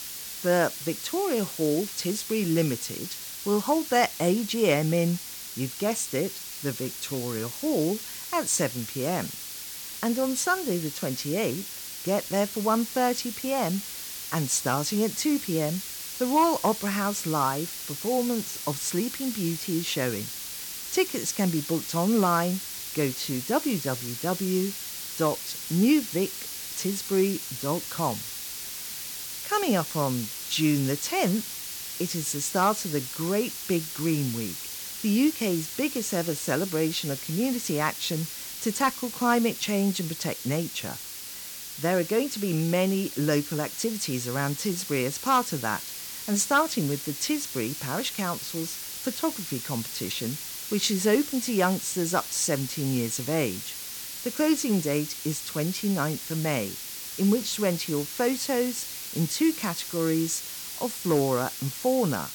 the Victoria Hall Tisbury Limited will hold their AGM in, you've guessed it, the Victoria Hall at 7pm. And on Sunday the 28th, get there for 1.30pm. And starting at 2pm, the Royal Opera House live performance of Sleeping Beauty is showing. Tickets can be booked online. Go to www.newvictisbury.com. Coming up on June the 10th, it is the start of the Great Big Green Week, the UK's biggest ever celebration of community action to tackle climate change and protect nature there are going to be many local activities around tisbury as part of that and starting with the tisbury parish council's photography competition which is open to youngsters up to 17 years of age the closing date is 29th of may in which to you enter your photos in two categories of flora and fauna